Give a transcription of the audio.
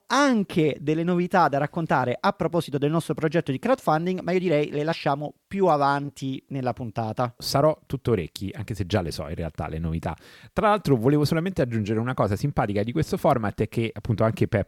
anche delle novità da raccontare a proposito del nostro progetto di crowdfunding, ma io direi le lasciamo più avanti nella puntata. Sarò tutto orecchi, anche se già le so in realtà le novità. Tra l'altro volevo solamente aggiungere una cosa simpatica di questo format, è che appunto anche